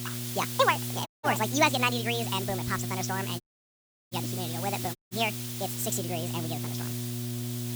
yeah it works yeah it, it works. works like you guys get 90 degrees and boom it pops a thunderstorm and you have the humidity to go with it boom here it's 60 degrees and we get a thunderstorm